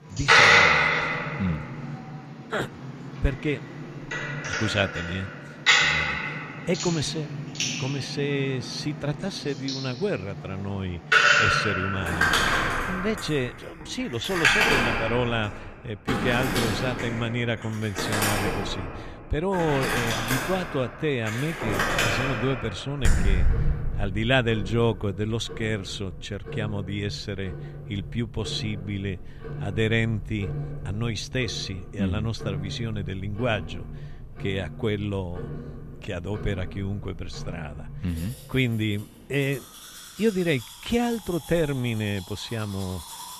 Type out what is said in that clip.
disarmati. Mm. Ah perché scusatemi, eh, scusatemi è come se, come se si trattasse di una guerra tra noi esseri umani invece sì lo so, lo so che è una parola più che altro usata in maniera convenzionale così però è abituato a te e a me che, che siamo due persone che al di là del gioco e dello scherzo cerchiamo di essere il più possibile aderenti a noi stessi e alla mm. nostra visione del linguaggio che è a quello che adopera chiunque per strada. Mm-hmm. Quindi eh, io direi che altro termine possiamo